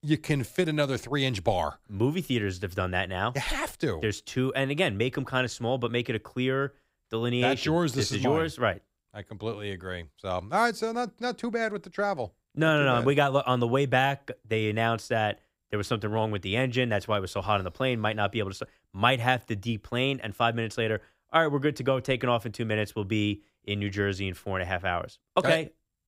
you can fit another three inch bar movie theaters have done that now you have to there's two and again make them kind of small but make it a clear that's yours. Is, this is yours, mine. right? I completely agree. So, all right. So, not not too bad with the travel. No, not no, no. Bad. We got on the way back. They announced that there was something wrong with the engine. That's why it was so hot on the plane. Might not be able to. Start, might have to deplane. And five minutes later, all right, we're good to go. Taking off in two minutes. We'll be in New Jersey in four and a half hours. Okay.